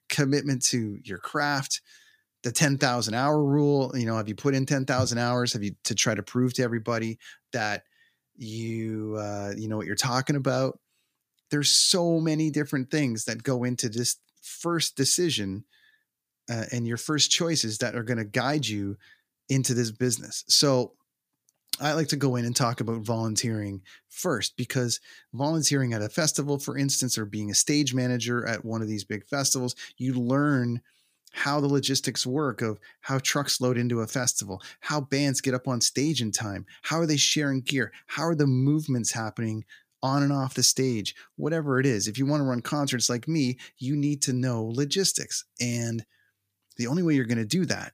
commitment to your craft the 10000 hour rule you know have you put in 10000 hours have you to try to prove to everybody that you uh, you know what you're talking about there's so many different things that go into this first decision uh, and your first choices that are going to guide you into this business so i like to go in and talk about volunteering first because volunteering at a festival for instance or being a stage manager at one of these big festivals you learn how the logistics work of how trucks load into a festival, how bands get up on stage in time, how are they sharing gear, how are the movements happening on and off the stage, whatever it is. If you want to run concerts like me, you need to know logistics. And the only way you're going to do that